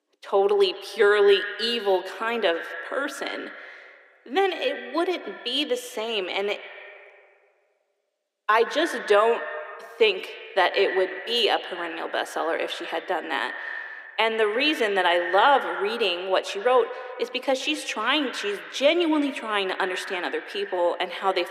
totally purely evil kind of person, then it wouldn't be the same. And it, I just don't think that it would be a perennial bestseller if she had done that. And the reason that I love reading what she wrote is because she's trying, she's genuinely trying to understand other people and how they